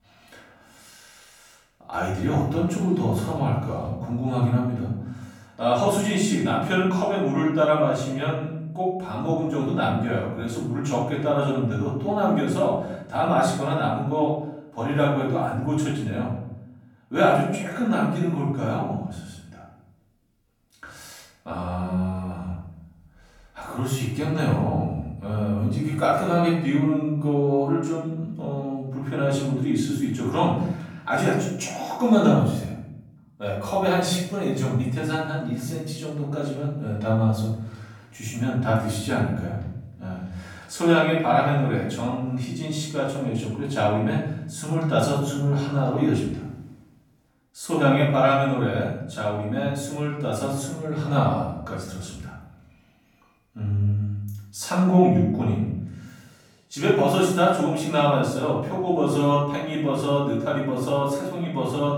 아이들이 어떤 쪽을 더 선호할까? 궁금하긴 합니다. 허수진 씨, 남편은 컵에 물을 따라 마시면 꼭반 먹음 정도 남겨요. 그래서 물을 적게 따라줬는데도 또 남겨서 다 마시거나 남은 거 버리라고 해도 안 고쳐지네요. 왜 아주 쬐끔 남기는 걸까요? 아셨습니다. 아. 아, 그럴 수 있겠네요. 네, 왠지 깔끔하게 비우는 거를 좀 어, 불편하신 분들이 있을 수 있죠. 그럼 아주 아주 조금만 담아주세요. 네, 컵에 한 10분의 1 정도 밑에서 한 1cm 정도까지만 네, 담아서 주시면 다 드시지 않을까요? 네. 소향의 바람의 노래 정희진 씨가 청해 주셨고요. 자우림의 스물다섯 스물하나로 이어집니다. 소향의 바람의 노래 자우림의 스물다섯 스물하나까지 들었습니다. 음, 3069님. 집에 버섯이 다 조금씩 남아있어요. 표고버섯, 팽이버섯, 느타리버섯, 새송이버섯